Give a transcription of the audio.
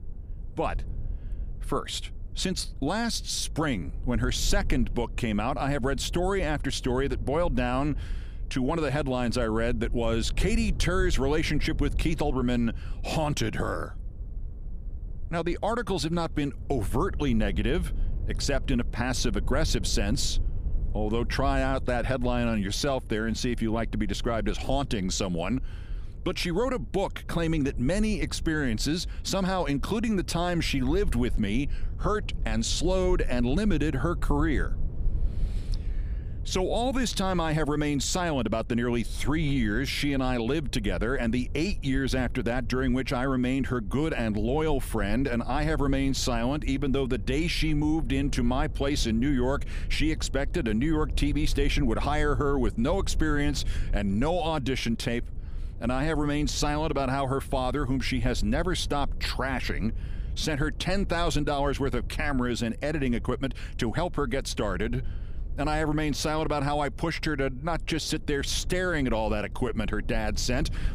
but first since last spring when her second book came out i have read story after story that boiled down to one of the headlines i read that was katie turr's relationship with keith olbermann haunted her now, the articles have not been overtly negative, except in a passive aggressive sense. Although, try out that headline on yourself there and see if you like to be described as haunting someone. But she wrote a book claiming that many experiences, somehow including the time she lived with me, hurt and slowed and limited her career. So, all this time, I have remained silent about the nearly three years she and I lived together, and the eight years after that, during which I remained her good and loyal friend. And I have remained silent, even though the day she moved into my place in New York, she expected a New York TV station would hire her with no experience and no audition tape. And I have remained silent about how her father, whom she has never stopped trashing, sent her $10,000 worth of cameras and editing equipment to help her get started. And I have remained silent about how I pushed her to not just sit there staring at all that equipment her dad sent,